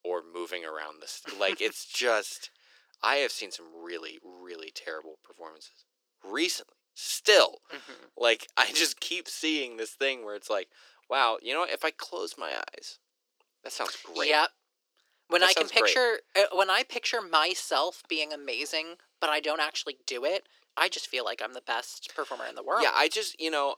or moving around this st- like it's just i have seen some really really terrible performances recently still mm-hmm. like i just keep seeing this thing where it's like wow you know what? if i close my eyes that sounds great yeah when that i can great. picture uh, when i picture myself being amazing but i don't actually do it I just feel like I'm the best performer in the world. Yeah, I just, you know,